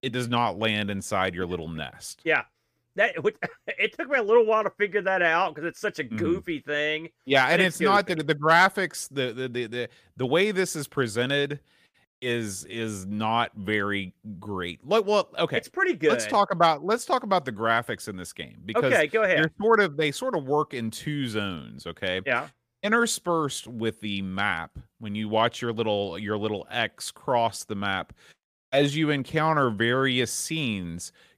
it does not land inside your little nest yeah that which, it took me a little while to figure that out because it's such a goofy mm-hmm. thing. Yeah, and it's, it's not that the graphics the, the the the the way this is presented is is not very great. Like, well, okay, it's pretty good. Let's talk about let's talk about the graphics in this game because okay, go ahead. Sort of they sort of work in two zones. Okay, yeah, interspersed with the map when you watch your little your little X cross the map. As you encounter various scenes,